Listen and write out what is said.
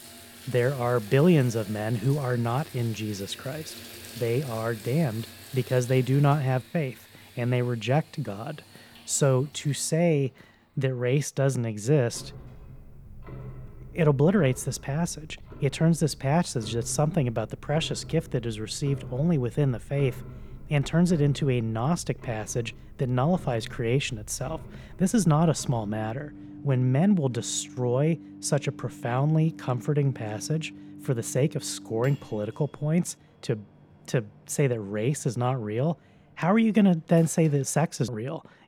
There are billions of men who are not in Jesus Christ, they are damned because they do not have faith and they reject God. So, to say that race doesn't exist, it obliterates this passage. It turns this passage that's something about the precious gift that is received only within the faith and turns it into a Gnostic passage that nullifies creation itself. This is not a small matter. When men will destroy such a profoundly comforting passage for the sake of scoring political points to, to say that race is not real, how are you gonna then say that sex is real?